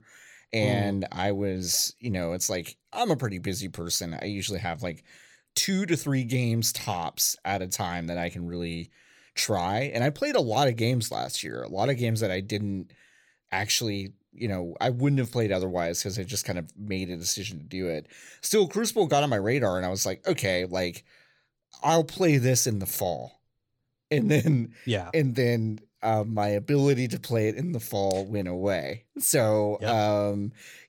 and mm. i was you know it's like i'm a pretty busy person i usually have like Two to three games tops at a time that I can really try. And I played a lot of games last year, a lot of games that I didn't actually, you know, I wouldn't have played otherwise because I just kind of made a decision to do it. Still, Crucible got on my radar and I was like, okay, like I'll play this in the fall. And then, yeah, and then. Uh, my ability to play it in the fall went away. So, yep. um,